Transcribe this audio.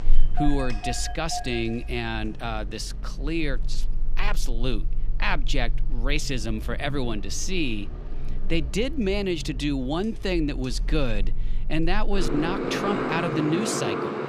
who are disgusting and uh, this clear just absolute abject racism for everyone to see they did manage to do one thing that was good and that was knock trump out of the news cycle